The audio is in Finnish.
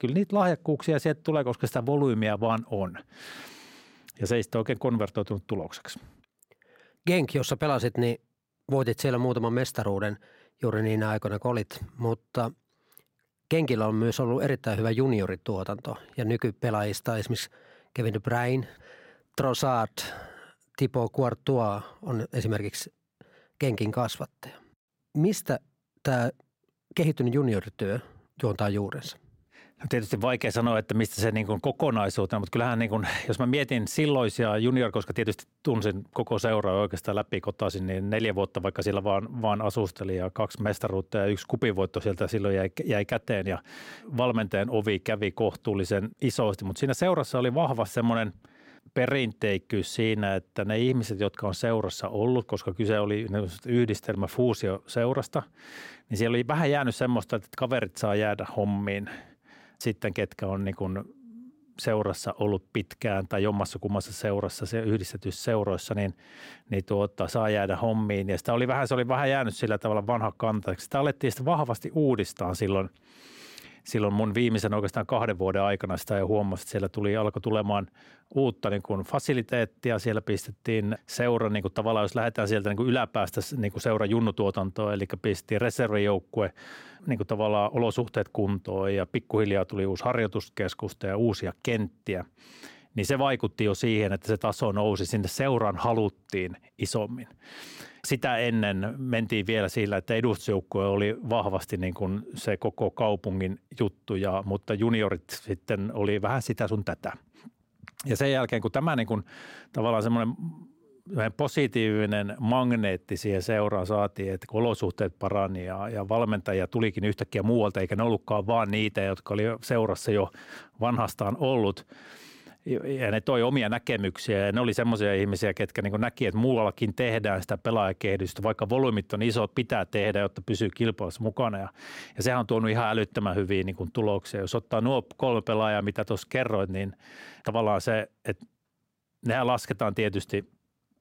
– niitä lahjakkuuksia sieltä tulee, koska sitä volyymiä vaan on. Ja se ei sitä oikein konvertoitunut tulokseksi. Genki, jossa Genk, jos sä pelasit, niin voitit siellä muutaman mestaruuden – juuri niin aikoina kolit, Mutta Kenkillä on myös ollut erittäin hyvä juniorituotanto ja nykypelaajista esimerkiksi Kevin De Bruyne, Trossard, Tipo Courtois on esimerkiksi Kenkin kasvattaja. Mistä tämä kehittynyt juniorityö juontaa juurensa? Tietysti vaikea sanoa, että mistä se niin kokonaisuutena, mutta kyllähän niin kuin, jos mä mietin silloisia junior, koska tietysti tunsin koko seuraa oikeastaan läpikotaisin, niin neljä vuotta vaikka siellä vaan, vaan asusteli ja kaksi mestaruutta ja yksi kupinvoitto sieltä silloin jäi, jäi käteen ja valmentajan ovi kävi kohtuullisen isosti. Mutta siinä seurassa oli vahva semmoinen perinteikkyys siinä, että ne ihmiset, jotka on seurassa ollut, koska kyse oli yhdistelmä seurasta, niin siellä oli vähän jäänyt semmoista, että kaverit saa jäädä hommiin. Sitten ketkä on niin seurassa ollut pitkään tai jommassa kummassa seurassa se yhdistetyissä seuroissa, niin, niin tuota, saa jäädä hommiin. Ja sitä oli vähän, se oli vähän jäänyt sillä tavalla vanha kanta. Sitä alettiin sitä vahvasti uudistaa silloin silloin mun viimeisen oikeastaan kahden vuoden aikana ja huomasi, siellä tuli, alkoi tulemaan uutta niin fasiliteettia. Siellä pistettiin seura, niin tavallaan jos lähdetään sieltä niin yläpäästä seuran niin seura junnutuotantoa, eli pistettiin reservijoukkue niin tavallaan olosuhteet kuntoon ja pikkuhiljaa tuli uusi harjoituskeskusta ja uusia kenttiä niin se vaikutti jo siihen, että se taso nousi, sinne seuran haluttiin isommin. Sitä ennen mentiin vielä sillä, että edustusjoukkue oli vahvasti niin kuin se koko kaupungin juttu, ja, mutta juniorit sitten oli vähän sitä sun tätä. Ja sen jälkeen, kun tämä niin kuin, tavallaan semmoinen positiivinen magneetti siihen seuraan saatiin, että kun olosuhteet parani, ja, ja valmentajia tulikin yhtäkkiä muualta, eikä ne ollutkaan vaan niitä, jotka oli seurassa jo vanhastaan ollut, ja ne toi omia näkemyksiä ja ne oli semmoisia ihmisiä, ketkä näkivät niin näki, että muuallakin tehdään sitä pelaajakehdystä, vaikka volyymit on iso, pitää tehdä, jotta pysyy kilpailussa mukana ja, sehän on tuonut ihan älyttömän hyviä niin tuloksia. Jos ottaa nuo kolme pelaajaa, mitä tuossa kerroit, niin tavallaan se, että nehän lasketaan tietysti